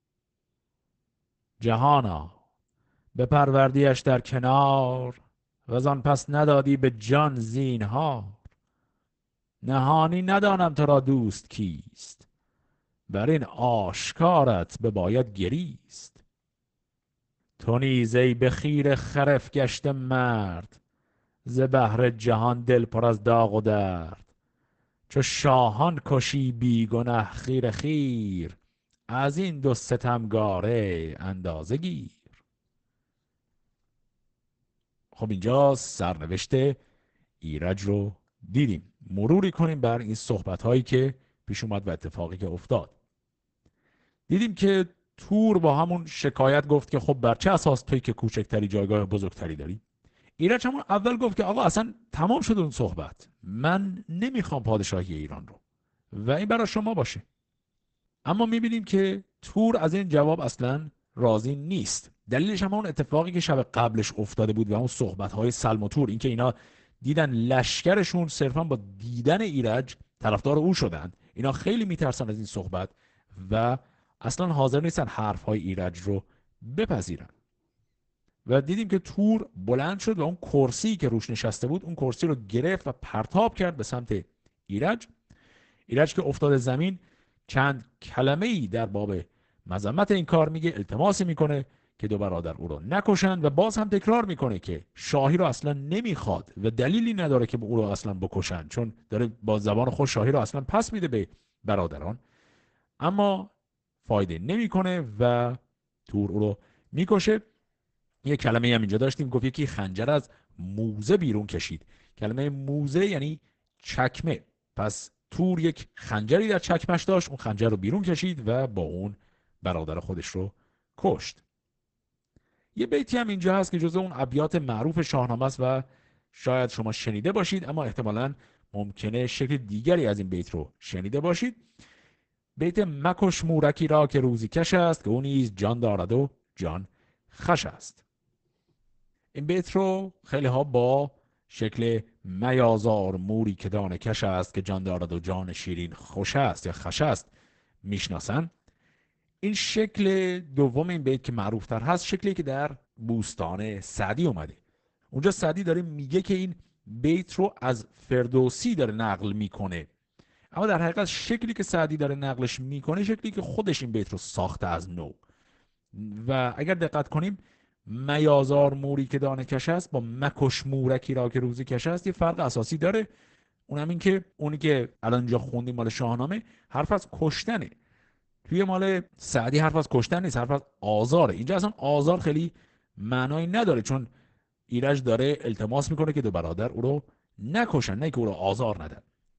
جهانا به پروردیش در کنار و زان پس ندادی به جان زین هار. نهانی ندانم تو را دوست کیست بر این آشکارت به باید گریست تو نیز ای به خیر خرف گشت مرد ز بهر جهان دل پر از داغ و درد چو شاهان کشی بی گناه خیر خیر از این دو ستمگاره اندازگی خب اینجا سرنوشته ایرج رو دیدیم مروری کنیم بر این صحبت هایی که پیش اومد و اتفاقی که افتاد دیدیم که تور با همون شکایت گفت که خب بر چه اساس توی که کوچکتری جایگاه بزرگتری داری ایرج همون اول گفت که آقا اصلا تمام شد اون صحبت من نمیخوام پادشاهی ایران رو و این برای شما باشه اما میبینیم که تور از این جواب اصلا راضی نیست دلیلش هم, هم اون اتفاقی که شب قبلش افتاده بود و اون صحبت های سلم و تور اینکه اینا دیدن لشکرشون صرفا با دیدن ایرج طرفدار او شدند اینا خیلی میترسن از این صحبت و اصلا حاضر نیستن حرف های ایرج رو بپذیرن و دیدیم که تور بلند شد و اون کرسی که روش نشسته بود اون کرسی رو گرفت و پرتاب کرد به سمت ایرج ایرج که افتاده زمین چند کلمه ای در باب مذمت این کار میگه التماسی میکنه که دو برادر او رو نکشند و باز هم تکرار میکنه که شاهی رو اصلا نمیخواد و دلیلی نداره که با او رو اصلا بکشند چون داره با زبان خود شاهی رو اصلا پس میده به برادران اما فایده نمیکنه و تور او رو میکشه یه کلمه هم اینجا داشتیم گفت یکی خنجر از موزه بیرون کشید کلمه موزه یعنی چکمه پس تور یک خنجری در چکمش داشت اون خنجر رو بیرون کشید و با اون برادر خودش رو کشت یه بیتی هم اینجا هست که جزو اون ابیات معروف شاهنامه است و شاید شما شنیده باشید اما احتمالا ممکنه شکل دیگری از این بیت رو شنیده باشید بیت مکش مورکی را که روزی کش است که اونیز جان دارد و جان خش است این بیت رو خیلی ها با شکل میازار موری که دانه کش است که جان دارد و جان شیرین خوش است یا خش است میشناسن این شکل دوم این بیت که معروفتر هست شکلی که در بوستان سعدی اومده اونجا سعدی داره میگه که این بیت رو از فردوسی داره نقل میکنه اما در حقیقت شکلی که سعدی داره نقلش میکنه شکلی که خودش این بیت رو ساخته از نو و اگر دقت کنیم میازار موری که دانه کش است با مکش مورکی را که روزی کش است یه فرق اساسی داره اونم این که اونی که الان اینجا خوندیم مال شاهنامه حرف از کشتنه توی مال سعدی حرف از کشتن نیست حرف از آزاره اینجا اصلا آزار خیلی معنایی نداره چون ایرج داره التماس میکنه که دو برادر او رو نکشن نه ای که او رو آزار ندن